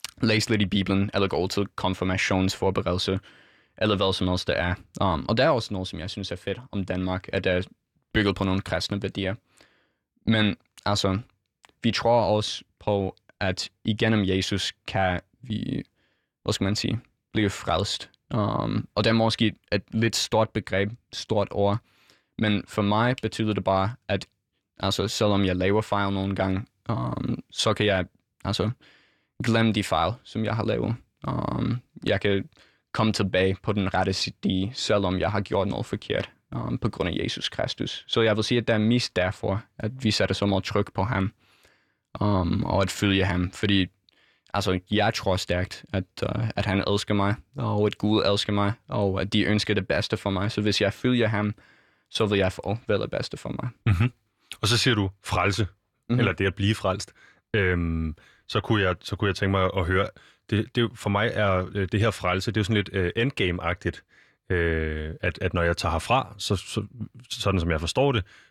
Læs lidt i Bibelen, eller gå til konfirmationsforberedelse, eller hvad som helst der er. Um, og der er også noget, som jeg synes er fedt om Danmark, at det er bygget på nogle kristne værdier. Men altså, vi tror også på, at igennem Jesus kan vi, hvad skal man sige, blive frelst. Um, og det er måske et lidt stort begreb, stort ord. Men for mig betyder det bare, at altså, selvom jeg laver fejl nogle gange, um, så kan jeg, altså. Glem de fejl, som jeg har lavet. Um, jeg kan komme tilbage på den rette side, selvom jeg har gjort noget forkert um, på grund af Jesus Kristus. Så jeg vil sige, at det er mest derfor, at vi sætter så meget tryk på ham um, og at følge ham. Fordi altså, jeg tror stærkt, at, uh, at han elsker mig, og at Gud elsker mig, og at de ønsker det bedste for mig. Så hvis jeg følger ham, så vil jeg få det bedste for mig. Mm-hmm. Og så siger du frelse, mm-hmm. eller det at blive frelst, så kunne, jeg, så kunne jeg tænke mig at høre det, det For mig er det her frelse Det er jo sådan lidt endgame-agtigt at, at når jeg tager herfra så, Sådan som jeg forstår det